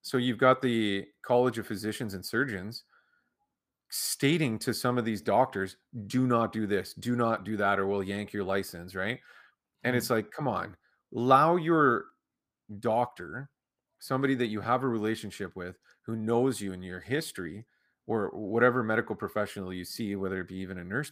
so you've got the College of Physicians and Surgeons stating to some of these doctors, do not do this, do not do that or we'll yank your license, right? Mm-hmm. And it's like, come on, allow your doctor, somebody that you have a relationship with who knows you in your history, or whatever medical professional you see whether it be even a nurse